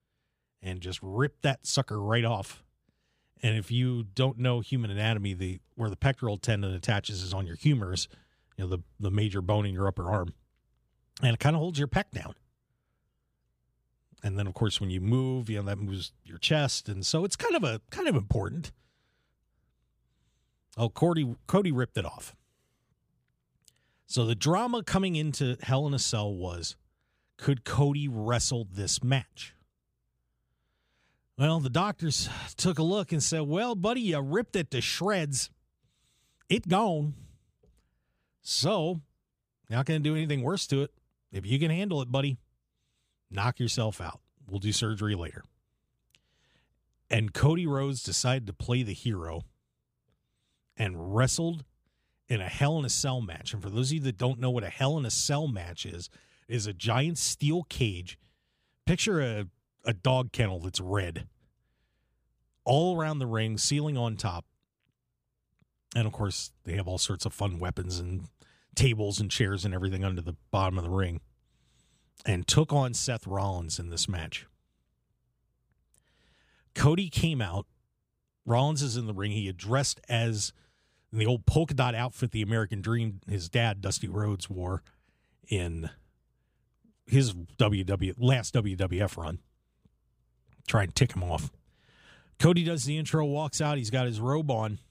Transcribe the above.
and just ripped that sucker right off and if you don't know human anatomy the where the pectoral tendon attaches is on your humerus you know the the major bone in your upper arm and it kind of holds your pec down and then of course when you move you know, that moves your chest and so it's kind of a kind of important oh cody cody ripped it off so the drama coming into hell in a cell was could cody wrestle this match well the doctors took a look and said well buddy you ripped it to shreds it gone so not going to do anything worse to it if you can handle it, buddy, knock yourself out. We'll do surgery later. And Cody Rhodes decided to play the hero and wrestled in a hell in a cell match. And for those of you that don't know what a hell in a cell match is, is a giant steel cage. Picture a, a dog kennel that's red, all around the ring, ceiling on top. And of course, they have all sorts of fun weapons and Tables and chairs and everything under the bottom of the ring, and took on Seth Rollins in this match. Cody came out. Rollins is in the ring. He had dressed as in the old polka dot outfit, the American Dream. His dad, Dusty Rhodes, wore in his WW last WWF run. Try and tick him off. Cody does the intro, walks out. He's got his robe on,